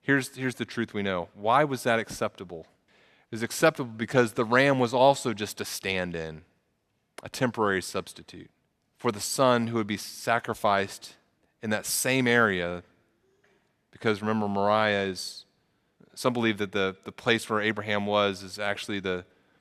here's here's the truth we know why was that acceptable is acceptable because the ram was also just a stand-in a temporary substitute for the son who would be sacrificed in that same area because remember moriah is some believe that the the place where abraham was is actually the